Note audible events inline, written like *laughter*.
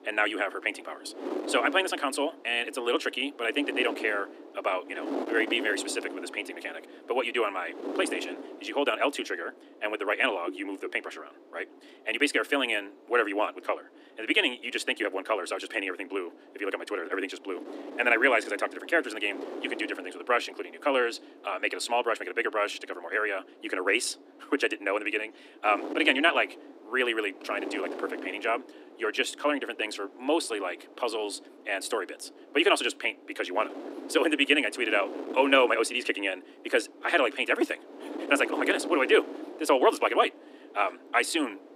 and now you have her painting powers. So I'm playing this on console and it's a little tricky, but I think that they don't care about, you know, very be very specific with this painting mechanic. But what you do on my PlayStation is you hold down L2 trigger and with the right analog, you move the paintbrush around, right? And you basically are filling in whatever you want with color. In the beginning, you just think you have one color, so I was just painting everything blue. If you look at my Twitter, everything's just blue. And then I realized because I talked to different characters in the game, you can do different things with a brush, including new colors, uh, make it a small brush, make it a bigger brush to cover more area. You can erase, which I didn't know in the beginning. Um, but again, you're not like really, really trying to do like the perfect painting job. You're just coloring different things for mostly like puzzles and story bits. But you can also just paint because you want to. So, in the beginning, I tweeted out, oh no, my OCD is kicking in because I had to like paint everything. *laughs* and I was like, oh my goodness, what do I do? This whole world is black and white. Um, I soon